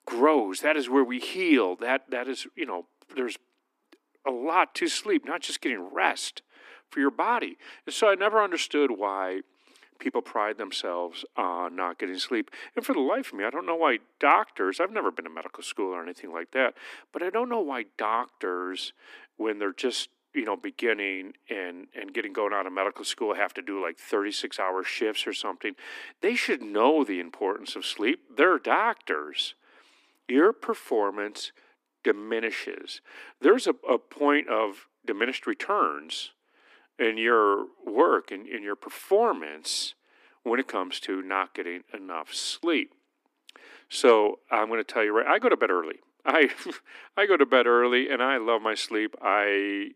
grows. That is where we heal. That that is you know there's a lot to sleep. Not just getting rest. For your body. And so I never understood why people pride themselves on not getting sleep. And for the life of me, I don't know why doctors, I've never been to medical school or anything like that, but I don't know why doctors, when they're just, you know, beginning and, and getting going out of medical school have to do like 36 hour shifts or something. They should know the importance of sleep. They're doctors. Your performance diminishes. There's a, a point of diminished returns in your work and in, in your performance when it comes to not getting enough sleep so i'm going to tell you right i go to bed early I, I go to bed early and i love my sleep i